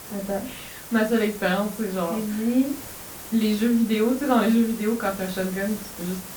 Attends. Ma seule expérience, c'est genre. Fusil... Les jeux vidéo. Tu sais, dans les jeux vidéo, quand t'as un shotgun, tu peux juste